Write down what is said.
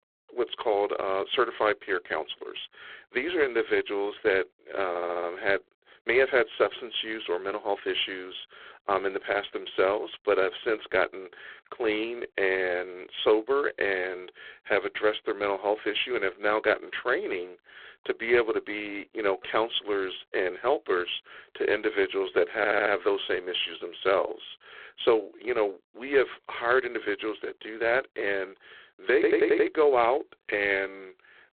what's called uh, certified peer counselors. These are individuals that um, had. May have had substance use or mental health issues um, in the past themselves, but have since gotten clean and sober and have addressed their mental health issue and have now gotten training to be able to be, you know, counselors and helpers to individuals that have those same issues themselves. So, you know, we have hired individuals that do that and they go out and